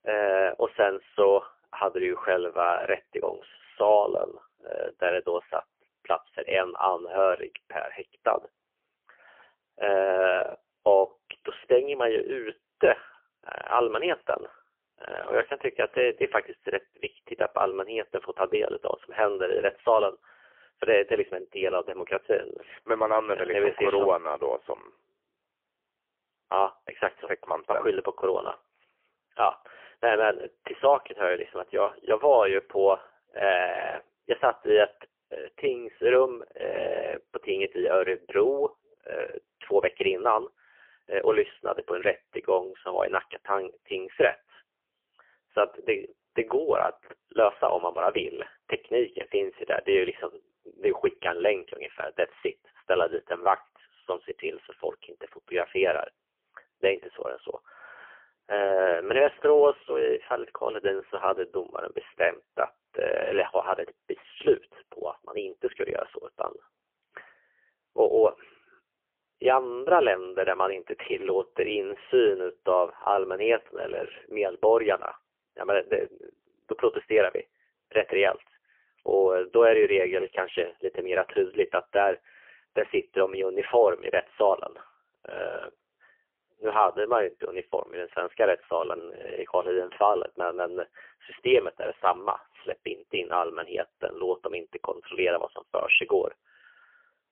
eh, och sen så hade du ju själva rättegångssalen eh, där det då satt plats för en anhörig per häktad eh, och då stänger man ju ute allmänheten. Och jag kan tycka att det är, det är faktiskt rätt viktigt att allmänheten får ta del av vad som händer i rättssalen. För det är, det är liksom en del av demokratin. Men man använder eh, liksom corona då som Ja, exakt så. Tech-mantel. Man skyller på corona. Ja. Nej, men Till saken hör ju liksom att jag, jag var ju på, eh, jag satt i ett eh, tingsrum eh, på tinget i Örebro eh, två veckor innan och lyssnade på en rättegång som var i Nacka tingsrätt. Så att det, det går att lösa om man bara vill. Tekniken finns ju där. Det är ju att liksom, skicka en länk ungefär, that's it. Ställa dit en vakt som ser till så folk inte fotograferar. Det är inte svårare än så. Men i Västerås och i fallet Karl så hade domaren bestämt att, eller hade ett beslut på att man inte skulle göra så. Utan... och, och... I andra länder där man inte tillåter insyn av allmänheten eller medborgarna, ja, men det, då protesterar vi rätt rejält. Och då är det i regel kanske lite mer tydligt att där, där sitter de i uniform i rättssalen. Uh, nu hade man ju inte uniform i den svenska rättssalen i Karl-Hein-fallet, men, men systemet är detsamma. samma. Släpp inte in allmänheten, låt dem inte kontrollera vad som för sig går.